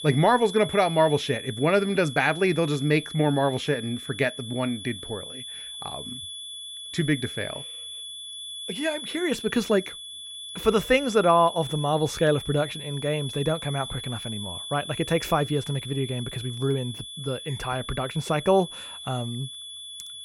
like Marvel's gonna put out Marvel shit. If one of them does badly, they'll just make more Marvel shit and forget the one did poorly. Um Too big to fail. Yeah, I'm curious because like for the things that are of the Marvel scale of production in games, they don't come out quick enough anymore, right? Like it takes five years to make a video game because we've ruined the, the entire production cycle. Um